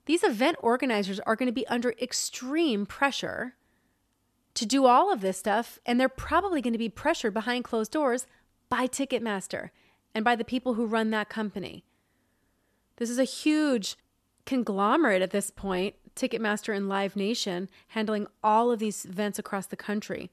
These event organizers are going to be under extreme pressure to do all of this stuff, and they're probably going to be pressured behind closed doors by Ticketmaster and by the people who run that company. This is a huge. Conglomerate at this point, Ticketmaster and Live Nation, handling all of these events across the country.